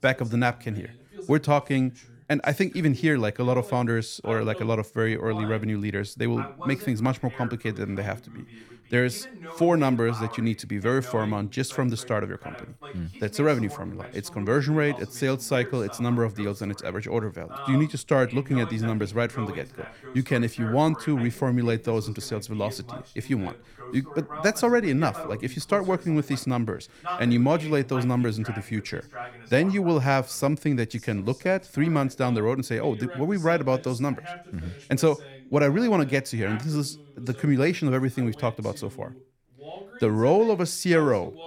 back of the napkin here. We're talking, and I think even here, like a lot of founders or like a lot of very early revenue leaders, they will make things much more complicated than they have to be. There's, Four numbers that you need to be very firm on just from the start of your company. Mm. That's a revenue formula, it's conversion rate, it's sales cycle, it's number of deals, and it's average order value. You need to start looking at these numbers right from the get go. You can, if you want to, reformulate those into sales velocity if you want. You, but that's already enough. Like if you start working with these numbers and you modulate those numbers into the future, then you will have something that you can look at three months down the road and say, oh, did, were we right about those numbers? Mm-hmm. And so, what I really want to get to here, and this is the accumulation of everything we've talked about so far the role of a cro